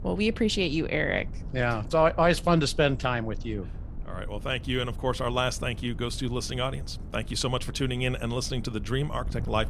Well, we appreciate you, Eric. Yeah, it's always fun to spend time with you. All right. Well, thank you and of course our last thank you goes to the listening audience. Thank you so much for tuning in and listening to the Dream Architect